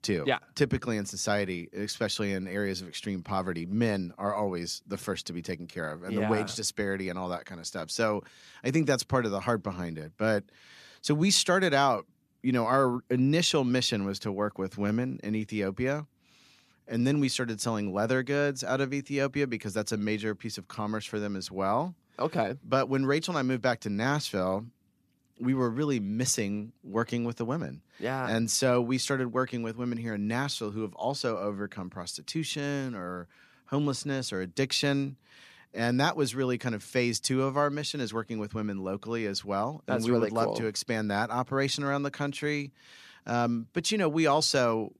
too yeah typically in society especially in areas of extreme poverty men are always the first to be taken care of and yeah. the wage disparity and all that kind of stuff so i think that's part of the heart behind it but so we started out you know our initial mission was to work with women in ethiopia and then we started selling leather goods out of ethiopia because that's a major piece of commerce for them as well okay but when rachel and i moved back to nashville we were really missing working with the women. Yeah. And so we started working with women here in Nashville who have also overcome prostitution or homelessness or addiction. And that was really kind of phase two of our mission is working with women locally as well. That's and we really would cool. love to expand that operation around the country. Um, but you know, we also